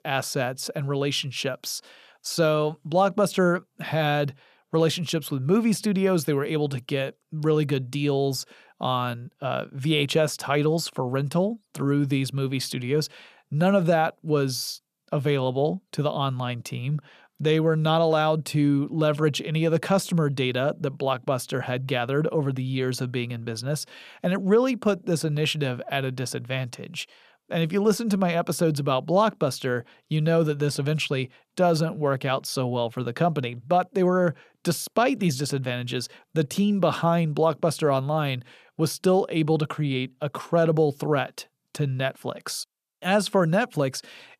assets and relationships. So Blockbuster had relationships with movie studios. They were able to get really good deals on uh, VHS titles for rental through these movie studios. None of that was available to the online team. They were not allowed to leverage any of the customer data that Blockbuster had gathered over the years of being in business. And it really put this initiative at a disadvantage. And if you listen to my episodes about Blockbuster, you know that this eventually doesn't work out so well for the company. But they were, despite these disadvantages, the team behind Blockbuster Online was still able to create a credible threat to Netflix. As for Netflix,